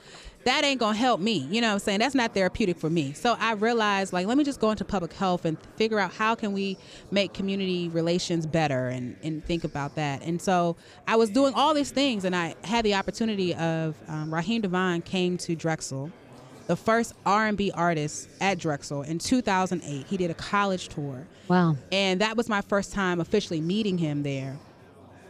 That ain't gonna help me. You know what I'm saying? That's not therapeutic for me. So I realized like, let me just go into public health and th- figure out how can we make community relations better and, and think about that. And so I was doing all these things and I had the opportunity of um, Raheem Devine came to Drexel, the first R and B artist at Drexel in two thousand eight. He did a college tour. Wow. And that was my first time officially meeting him there.